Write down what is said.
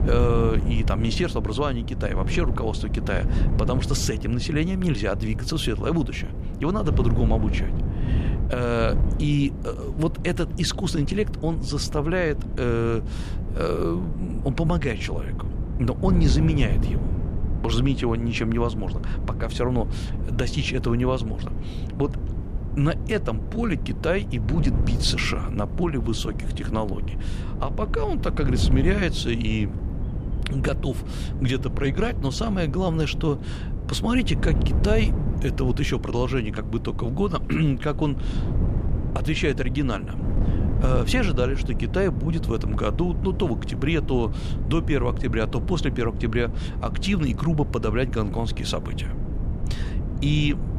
и там, Министерство образования Китая, вообще руководство Китая, потому что с этим населением нельзя двигаться в светлое будущее, его надо по-другому обучать. И вот этот искусственный интеллект, он заставляет, он помогает человеку, но он не заменяет его. Потому заменить его ничем невозможно. Пока все равно достичь этого невозможно. Вот на этом поле Китай и будет бить США, на поле высоких технологий. А пока он, так как говорится, смиряется и готов где-то проиграть. Но самое главное, что посмотрите, как Китай, это вот еще продолжение как бы только в года, как он отвечает оригинально. Все ожидали, что Китай будет в этом году, ну, то в октябре, то до 1 октября, то после 1 октября активно и грубо подавлять гонконгские события. И